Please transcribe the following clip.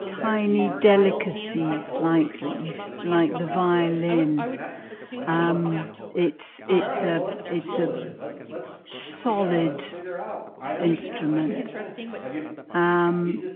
tiny delicacies like like the violin. Um, it's it's a it's a solid instrument, um,